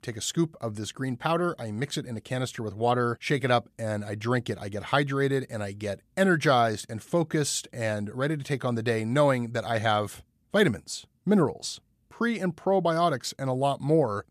take a scoop of this green powder, I mix it in a canister with water, shake it up, and I drink it. I get hydrated and I get energized and focused and ready to take on the day knowing that I have vitamins, minerals pre and probiotics and a lot more.